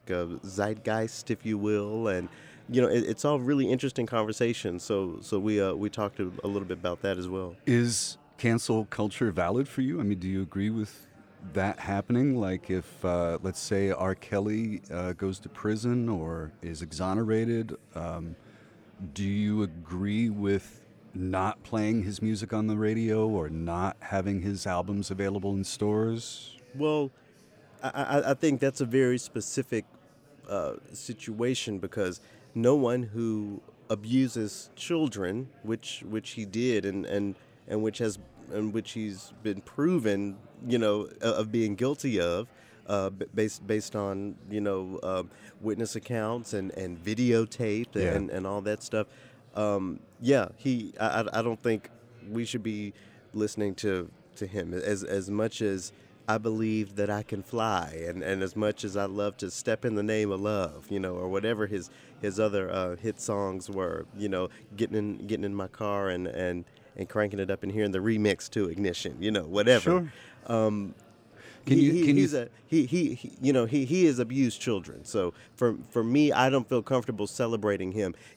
of zeitgeist, if you will, and you know it, it's all really interesting conversation. So, so we uh, we talked a little bit about that as well. Is cancel culture valid for you? I mean, do you agree with that happening? Like, if uh, let's say R. Kelly uh, goes to prison or is exonerated, um, do you agree with? Not playing his music on the radio or not having his albums available in stores. Well, I I think that's a very specific uh, situation because no one who abuses children, which which he did, and, and and which has and which he's been proven, you know, of being guilty of, uh, based based on you know uh, witness accounts and, and videotape and, yeah. and, and all that stuff um yeah he i i don't think we should be listening to to him as as much as i believe that i can fly and and as much as i love to step in the name of love you know or whatever his his other uh hit songs were you know getting in getting in my car and and and cranking it up and hearing the remix to ignition you know whatever sure. um can you, he, he, can he's you th- a he, he he you know he he is abused children so for for me i don't feel comfortable celebrating him